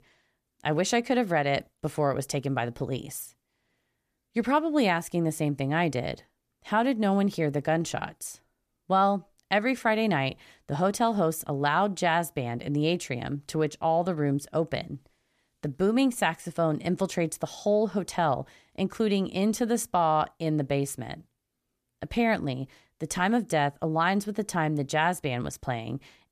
I wish I could have read it before it was taken by the police. You're probably asking the same thing I did. How did no one hear the gunshots? Well, every Friday night, the hotel hosts a loud jazz band in the atrium to which all the rooms open. The booming saxophone infiltrates the whole hotel, including into the spa in the basement. Apparently, the time of death aligns with the time the jazz band was playing